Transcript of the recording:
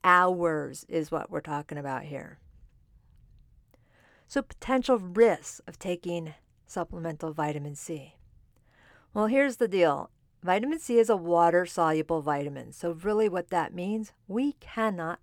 Hours is what we're talking about here. So, potential risks of taking supplemental vitamin C. Well, here's the deal vitamin C is a water soluble vitamin. So, really, what that means, we cannot